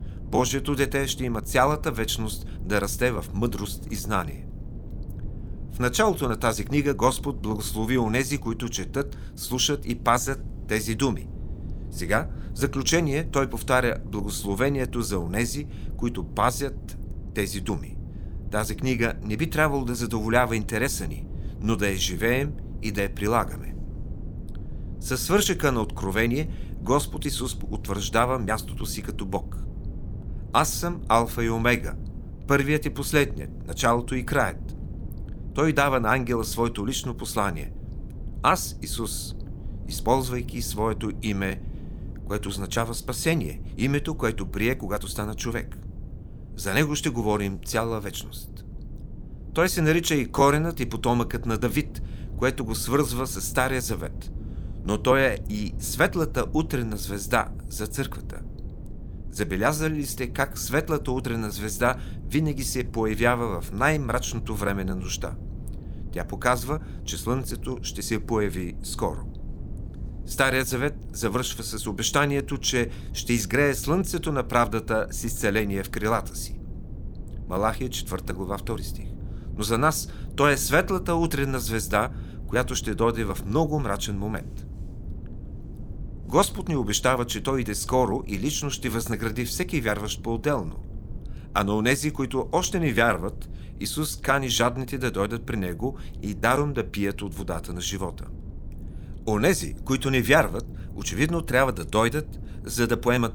Божието дете ще има цялата вечност да расте в мъдрост и знание. В началото на тази книга Господ благослови онези, които четат, слушат и пазят тези думи. Сега, в заключение, той повтаря благословението за онези, които пазят тези думи. Тази книга не би трябвало да задоволява интереса ни, но да я е живеем и да я е прилагаме. Със свършека на откровение, Господ Исус утвърждава мястото си като Бог. Аз съм Алфа и Омега, първият и последният, началото и краят. Той дава на ангела своето лично послание. Аз, Исус, използвайки своето име, което означава спасение, името, което прие, когато стана човек. За него ще говорим цяла вечност. Той се нарича и коренът и потомъкът на Давид, което го свързва с Стария Завет. Но той е и светлата утрена звезда за църквата. Забелязали ли сте как светлата утрена звезда винаги се появява в най-мрачното време на нощта? Тя показва, че слънцето ще се появи скоро. Старият завет завършва с обещанието, че ще изгрее слънцето на правдата с изцеление в крилата си. Малахия 4 глава 2 стих. Но за нас той е светлата утрена звезда, която ще дойде в много мрачен момент. Господ ни обещава, че той иде скоро и лично ще възнагради всеки вярващ по-отделно. А на онези, които още не вярват, Исус кани жадните да дойдат при него и даром да пият от водата на живота. Онези, които не вярват, очевидно трябва да дойдат, за да поемат